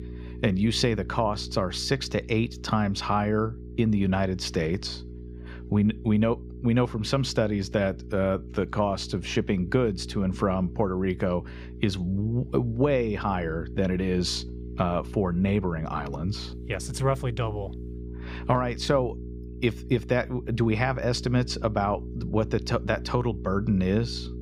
And you say the costs are six to eight times higher in the United States. We we know. We know from some studies that uh, the cost of shipping goods to and from Puerto Rico is w- way higher than it is uh, for neighboring islands. Yes, it's roughly double. All right. So, if if that, do we have estimates about what the t- that total burden is